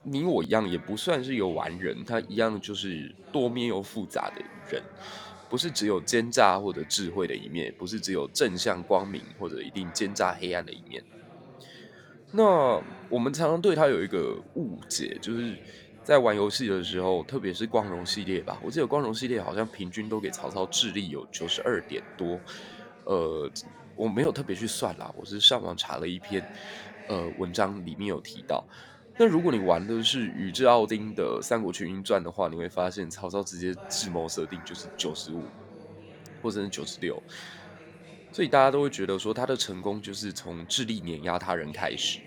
你我一样，也不算是有完人，他一样就是。多面又复杂的人，不是只有奸诈或者智慧的一面，不是只有正向光明或者一定奸诈黑暗的一面。那我们常常对他有一个误解，就是在玩游戏的时候，特别是光荣系列吧。我记得光荣系列好像平均都给曹操智力有九十二点多，呃，我没有特别去算啦，我是上网查了一篇呃文章，里面有提到。那如果你玩的是宇智奥丁的《三国群英传》的话，你会发现曹操直接智谋设定就是九十五，或者九十六，所以大家都会觉得说他的成功就是从智力碾压他人开始